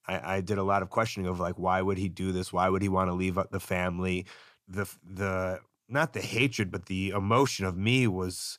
I, I did a lot of questioning of like why would he do this why would he want to leave the family the the not the hatred but the emotion of me was